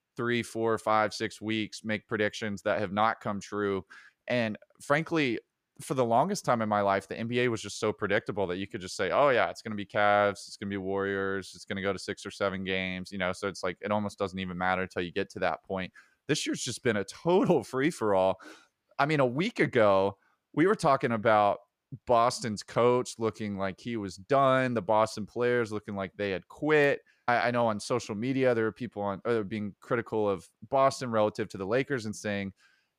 Three, four, five, six weeks, make predictions that have not come true. And frankly, for the longest time in my life, the NBA was just so predictable that you could just say, oh, yeah, it's going to be Cavs, it's going to be Warriors, it's going to go to six or seven games. You know, so it's like it almost doesn't even matter until you get to that point. This year's just been a total free for all. I mean, a week ago, we were talking about Boston's coach looking like he was done, the Boston players looking like they had quit. I know on social media there are people on being critical of Boston relative to the Lakers and saying,